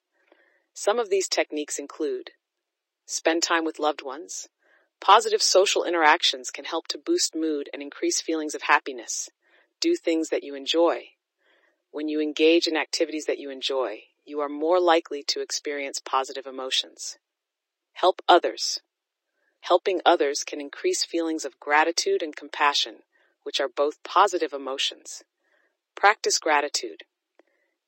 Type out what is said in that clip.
Some of these techniques include spend time with loved ones, positive social interactions can help to boost mood and increase feelings of happiness, do things that you enjoy. When you engage in activities that you enjoy, you are more likely to experience positive emotions, help others. Helping others can increase feelings of gratitude and compassion, which are both positive emotions. Practice gratitude.